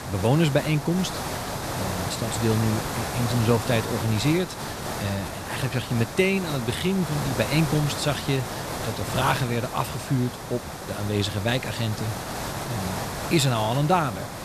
bewonersbijeenkomst uh, die het stadsdeel nu eens in de zoveel tijd organiseert. Uh, en eigenlijk zag je meteen aan het begin van die bijeenkomst zag je dat er vragen werden afgevuurd op de aanwezige wijkagenten. Um, is er nou al een dader?